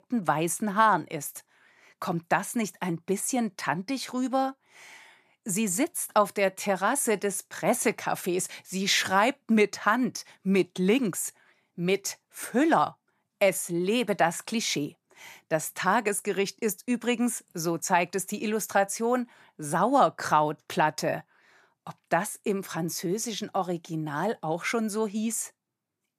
weißen Haaren ist. Kommt das nicht ein bisschen tantig rüber? Sie sitzt auf der Terrasse des Pressecafés. Sie schreibt mit Hand, mit Links, mit Füller. Es lebe das Klischee. Das Tagesgericht ist übrigens, so zeigt es die Illustration, Sauerkrautplatte. Ob das im französischen Original auch schon so hieß?